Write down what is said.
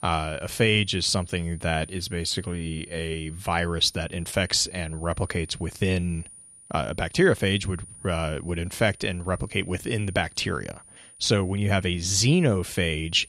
uh, a phage is something that is basically a virus that infects and replicates within uh, a bacteriophage, would, uh, would infect and replicate within the bacteria. So when you have a xenophage,